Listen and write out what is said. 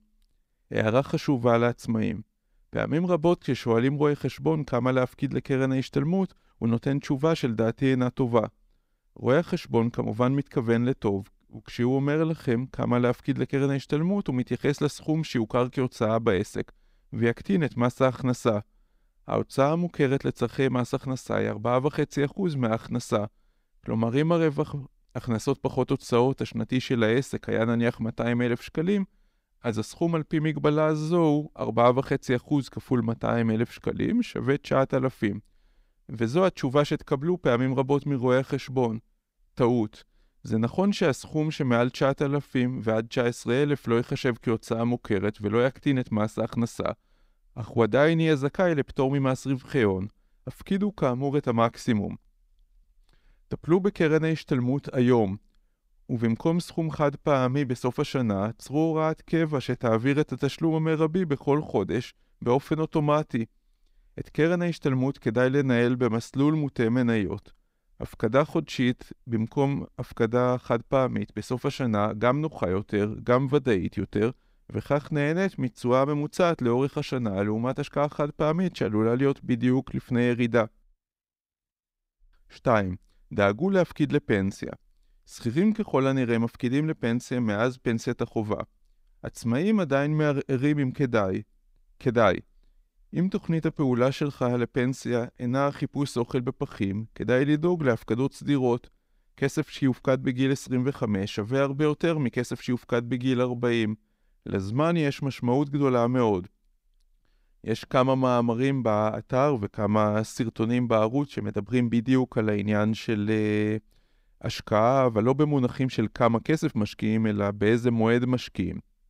הערה חשובה לעצמאים פעמים רבות כששואלים רואה חשבון כמה להפקיד לקרן ההשתלמות, הוא נותן תשובה שלדעתי אינה טובה. רואה החשבון כמובן מתכוון לטוב, וכשהוא אומר לכם כמה להפקיד לקרן ההשתלמות, הוא מתייחס לסכום שיוכר כהוצאה בעסק, ויקטין את מס ההכנסה. ההוצאה המוכרת לצורכי מס הכנסה היא 4.5% מההכנסה. כלומר אם הרווח הכנסות פחות הוצאות השנתי של העסק היה נניח 200,000 שקלים, אז הסכום על פי מגבלה זו הוא 4.5% כפול 200,000 שקלים שווה 9,000 וזו התשובה שהתקבלו פעמים רבות מרואי החשבון טעות, זה נכון שהסכום שמעל 9,000 ועד 19,000 לא ייחשב כהוצאה מוכרת ולא יקטין את מס ההכנסה אך הוא עדיין יהיה זכאי לפטור ממס רווחי הון, הפקידו כאמור את המקסימום. טפלו בקרן ההשתלמות היום ובמקום סכום חד-פעמי בסוף השנה, צרו הוראת קבע שתעביר את התשלום המרבי בכל חודש באופן אוטומטי. את קרן ההשתלמות כדאי לנהל במסלול מוטה מניות. הפקדה חודשית במקום הפקדה חד-פעמית בסוף השנה גם נוחה יותר, גם ודאית יותר, וכך נהנית מתשואה ממוצעת לאורך השנה לעומת השקעה חד-פעמית שעלולה להיות בדיוק לפני ירידה. 2. דאגו להפקיד לפנסיה סכיבים ככל הנראה מפקידים לפנסיה מאז פנסיית החובה. עצמאים עדיין מערערים אם כדאי. כדאי. אם תוכנית הפעולה שלך לפנסיה אינה חיפוש אוכל בפחים, כדאי לדאוג להפקדות סדירות. כסף שיופקד בגיל 25 שווה הרבה יותר מכסף שיופקד בגיל 40. לזמן יש משמעות גדולה מאוד. יש כמה מאמרים באתר וכמה סרטונים בערוץ שמדברים בדיוק על העניין של... השקעה, אבל לא במונחים של כמה כסף משקיעים, אלא באיזה מועד משקיעים.